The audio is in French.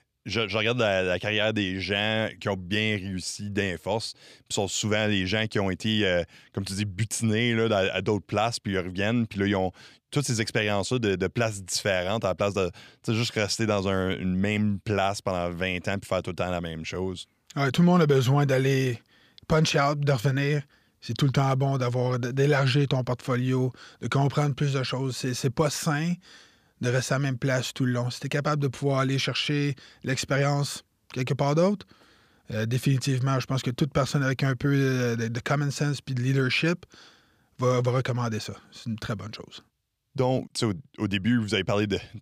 Je, je regarde la, la carrière des gens qui ont bien réussi d'inforce. Ce sont souvent des gens qui ont été, euh, comme tu dis, butinés là, à, à d'autres places puis ils reviennent. Puis là, ils ont toutes ces expériences-là de, de places différentes, en place de juste rester dans un, une même place pendant 20 ans puis faire tout le temps la même chose. Ouais, tout le monde a besoin d'aller punch-out de revenir. C'est tout le temps bon d'avoir d'élargir ton portfolio, de comprendre plus de choses. C'est n'est pas sain de rester à la même place tout le long. Si C'était capable de pouvoir aller chercher l'expérience quelque part d'autre. Euh, définitivement, je pense que toute personne avec un peu de, de, de common sense puis de leadership va, va recommander ça. C'est une très bonne chose. Donc, au, au début, vous avez parlé de